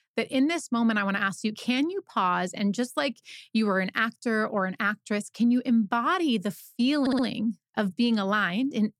that in this moment i want to ask you can you pause and just like you were an actor or an actress can you embody the feeling of being aligned in